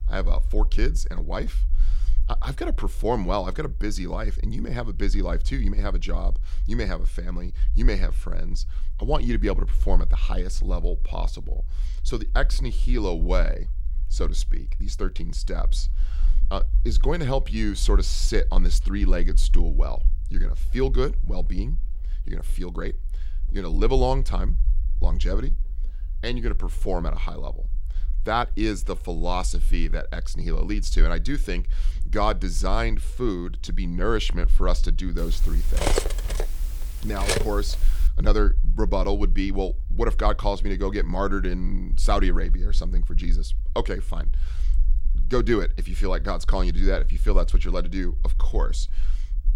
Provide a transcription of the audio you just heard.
I have uh, four kids and a wife. I, I've got to perform well. I've got a busy life, and you may have a busy life too. You may have a job. You may have a family. You may have friends. I want you to be able to perform at the highest level possible. So, the ex nihilo way, so to speak, these 13 steps, uh, is going to help you sort of sit on this three legged stool well. You're going to feel good, well being. You're gonna feel great. You're gonna live a long time, longevity, and you're gonna perform at a high level. That is the philosophy that Ex nihilo leads to. And I do think God designed food to be nourishment for us to do those three things. Now, of course, another rebuttal would be well, what if God calls me to go get martyred in Saudi Arabia or something for Jesus? Okay, fine. Go do it if you feel like God's calling you to do that. If you feel that's what you're led to do, of course.